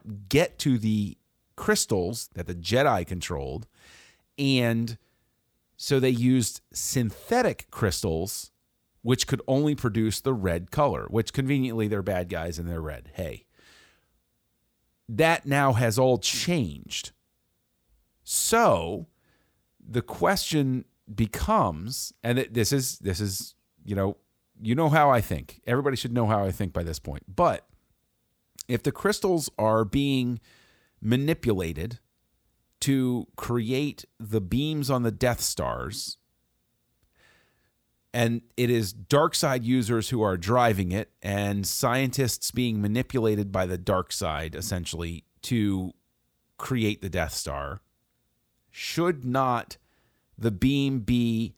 get to the crystals that the Jedi controlled. And so they used synthetic crystals, which could only produce the red color, which conveniently they're bad guys and they're red. Hey, that now has all changed. So the question becomes and it, this is this is you know you know how i think everybody should know how i think by this point but if the crystals are being manipulated to create the beams on the death stars and it is dark side users who are driving it and scientists being manipulated by the dark side essentially to create the death star should not the beam be